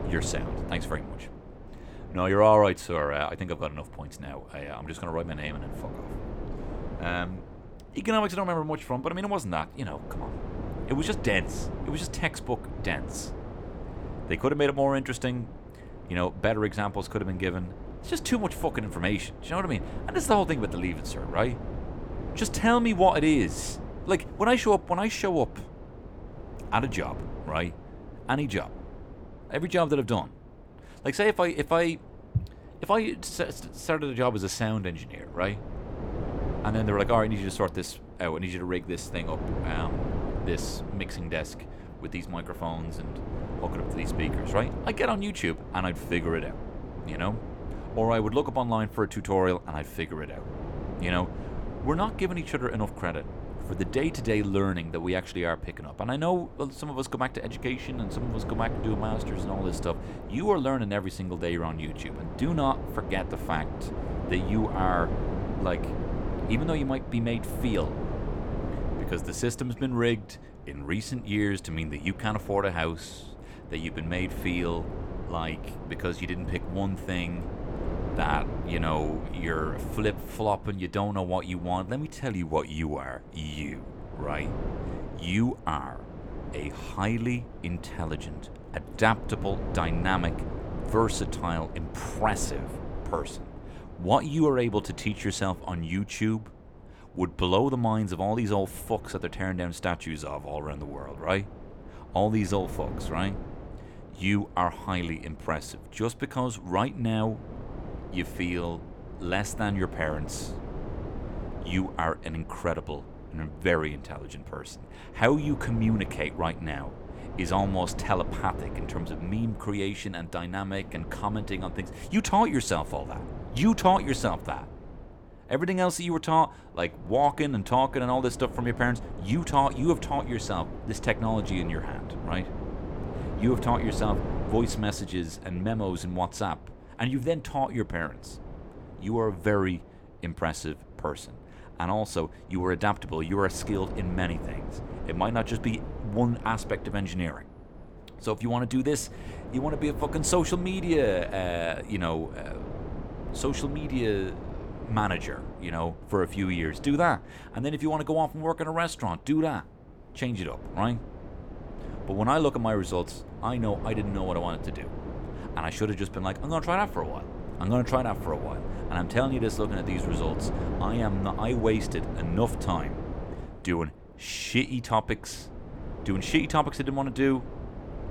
You're sound. Thanks very much. No, you're all right, sir. Uh, I think I've got enough points now. Uh, I'm just going to write my name and then fuck off. Um,. Economics—I don't remember much from, but I mean, it wasn't that. You know, come on, it was just dense. It was just textbook dense. They could have made it more interesting. You know, better examples could have been given. It's just too much fucking information. Do you know what I mean? And this is the whole thing about the leaving, sir. Right? Just tell me what it is. Like when I show up, when I show up at a job, right? Any job, every job that I've done. Like say, if I, if I, if I started a job as a sound engineer, right? And then they were like, all oh, right, I need you to sort this out. I need you to rig this thing up, um, this mixing desk with these microphones and hook it up to these speakers, right? i get on YouTube and I'd figure it out, you know? Or I would look up online for a tutorial and I'd figure it out, you know? We're not giving each other enough credit for the day to day learning that we actually are picking up. And I know some of us go back to education and some of us go back and do a master's and all this stuff. You are learning every single day you're on YouTube. And do not forget the fact that you are like, even though you might be made feel because the system's been rigged in recent years to mean that you can't afford a house that you've been made feel like because you didn't pick one thing that you know you're flip-flopping you don't know what you want let me tell you what you are you right you are a highly intelligent adaptable dynamic versatile impressive person what you are able to teach yourself on YouTube would blow the minds of all these old fucks that they're tearing down statues of all around the world, right? All these old fucks, right? You are highly impressive. Just because right now you feel less than your parents, you are an incredible and a very intelligent person. How you communicate right now is almost telepathic in terms of meme creation and dynamic and commenting on things. You taught yourself all that you taught yourself that everything else that you were taught like walking and talking and all this stuff from your parents you taught you have taught yourself this technology in your hand right you have taught yourself voice messages and memos and whatsapp and you've then taught your parents you are a very impressive person and also you are adaptable you are skilled in many things it might not just be one aspect of engineering so if you want to do this you want to be a fucking social media uh, you know uh, Social media manager, you know, for a few years. Do that, and then if you want to go off and work in a restaurant, do that. Change it up, right? But when I look at my results, I know I didn't know what I wanted to do, and I should have just been like, "I'm going to try that for a while. I'm going to try that for a while." And I'm telling you this, looking at these results, I am—I wasted enough time doing shitty topics, doing shitty topics I didn't want to do,